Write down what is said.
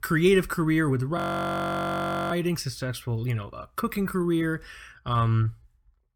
creative career with writing successful you know uh, cooking career um